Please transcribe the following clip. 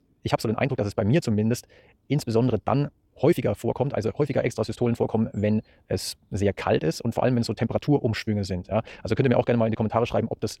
Ich habe so den Eindruck, dass es bei mir zumindest insbesondere dann häufiger vorkommt, also häufiger Extrasystolen vorkommen, wenn es sehr kalt ist und vor allem, wenn es so Temperaturumschwünge sind. Ja, also könnt ihr mir auch gerne mal in die Kommentare schreiben, ob das